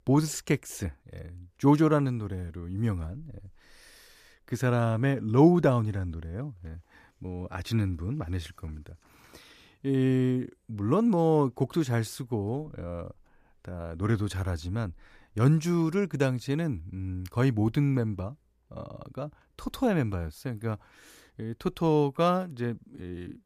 보스케스 예. 조조라는 노래로 유명한 예. 그 사람의 (low down이라는) 노래요 예 뭐~ 아시는 분 많으실 겁니다 이~ 예, 물론 뭐~ 곡도 잘 쓰고 예. 다 노래도 잘하지만 연주를 그 당시에는 음 거의 모든 멤버가 토토의 멤버였어요.그러니까 토토가 이제